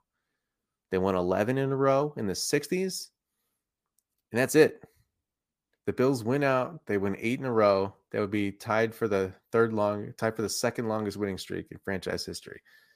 they won eleven in a row in the sixties, and that's it. The Bills win out. They win eight in a row. They would be tied for the third long, tied for the second longest winning streak in franchise history.